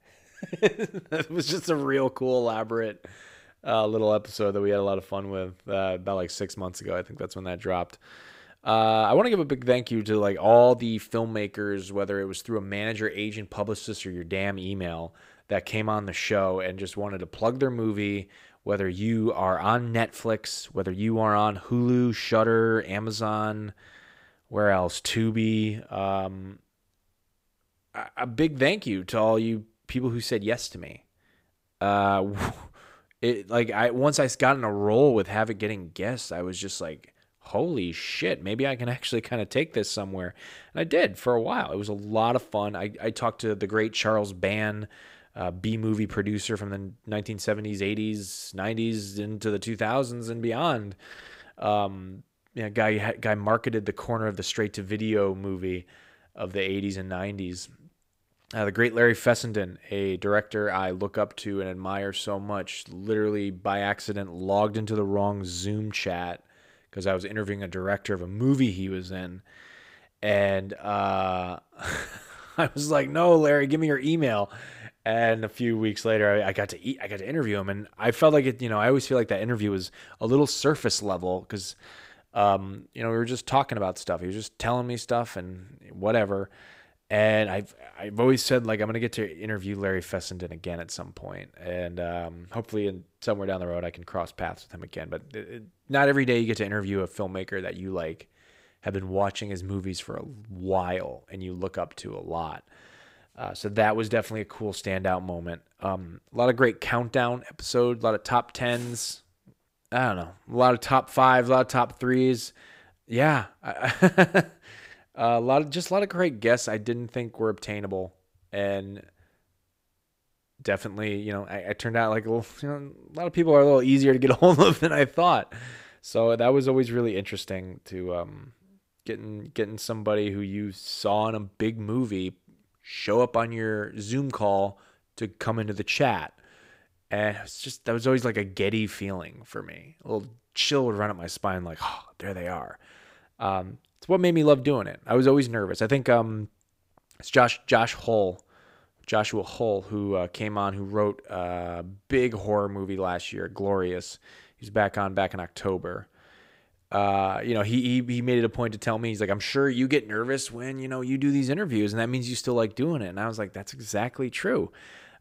it was just a real cool elaborate, uh, little episode that we had a lot of fun with, uh, about like six months ago. I think that's when that dropped. Uh, I want to give a big thank you to like all the filmmakers, whether it was through a manager, agent, publicist, or your damn email that came on the show and just wanted to plug their movie. Whether you are on Netflix, whether you are on Hulu, Shutter, Amazon, where else? Tubi. Um, a big thank you to all you people who said yes to me. Uh, it like I once I got in a role with having getting guests, I was just like holy shit maybe i can actually kind of take this somewhere and i did for a while it was a lot of fun i, I talked to the great charles ban uh, b movie producer from the 1970s 80s 90s into the 2000s and beyond um, yeah, guy, guy marketed the corner of the straight to video movie of the 80s and 90s uh, the great larry fessenden a director i look up to and admire so much literally by accident logged into the wrong zoom chat Because I was interviewing a director of a movie he was in, and uh, I was like, "No, Larry, give me your email." And a few weeks later, I got to I got to interview him, and I felt like it. You know, I always feel like that interview was a little surface level because, you know, we were just talking about stuff. He was just telling me stuff and whatever. And I've I've always said like I'm gonna to get to interview Larry Fessenden again at some point, and um, hopefully in somewhere down the road I can cross paths with him again. But it, not every day you get to interview a filmmaker that you like have been watching his movies for a while and you look up to a lot. Uh, so that was definitely a cool standout moment. Um, a lot of great countdown episodes, a lot of top tens. I don't know, a lot of top fives, a lot of top threes. Yeah. Uh, a lot of just a lot of great guests I didn't think were obtainable, and definitely you know I, I turned out like a, little, you know, a lot of people are a little easier to get a hold of than I thought, so that was always really interesting to um, getting getting somebody who you saw in a big movie show up on your Zoom call to come into the chat, and it's just that was always like a Getty feeling for me. A little chill would run up my spine like, oh, there they are. Um, what made me love doing it i was always nervous i think um it's josh josh hull joshua hull who uh, came on who wrote a big horror movie last year glorious he's back on back in october uh you know he, he he made it a point to tell me he's like i'm sure you get nervous when you know you do these interviews and that means you still like doing it and i was like that's exactly true